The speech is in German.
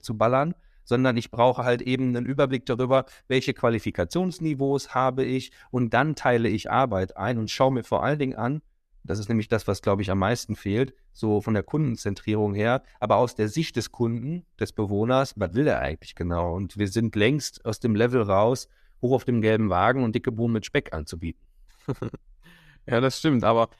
sondern ich brauche halt eben einen Überblick darüber, welche Qualifikationsniveaus habe ich und dann teile ich Arbeit ein und schaue mir vor allen Dingen an, das ist nämlich das, was, glaube ich, am meisten fehlt, so von der Kundenzentrierung her, aber aus der Sicht des Kunden, des Bewohners, was will er eigentlich genau? Und wir sind längst aus dem Level raus, hoch auf dem gelben Wagen und dicke Bohnen mit Speck anzubieten. ja, das stimmt, aber